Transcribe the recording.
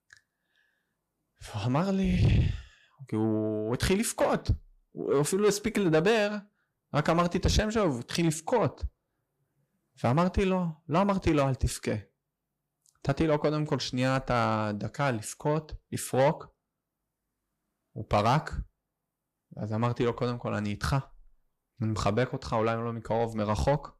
והוא אמר לי, הוא, הוא התחיל לבכות הוא אפילו לא הספיק לדבר, רק אמרתי את השם שלו והוא התחיל לבכות ואמרתי לו, לא אמרתי לו אל תבכה נתתי לו קודם כל שנייה את הדקה לבכות, לפרוק, הוא פרק אז אמרתי לו קודם כל אני איתך, אני מחבק אותך אולי לא מקרוב מרחוק